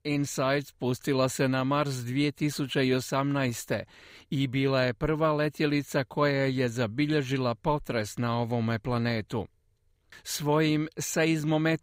InSight spustila se na Mars 2018. i bila je prva letjelica koja je zabilježila potres na ovome planetu. Svojim